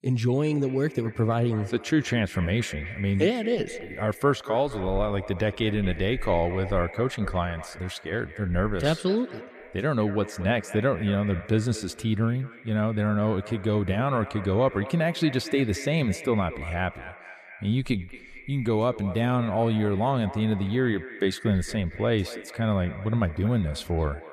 enjoying the work that we're providing It's a true transformation i mean yeah it is our first calls with a lot like the decade in a day call with our coaching clients they're scared they're nervous absolutely they don't know what's next. They don't, you know, their business is teetering. You know, they don't know it could go down or it could go up or you can actually just stay the same and still not be happy. I mean, you could you can go up and down all year long. At the end of the year, you're basically in the same place. It's kind of like, what am I doing this for?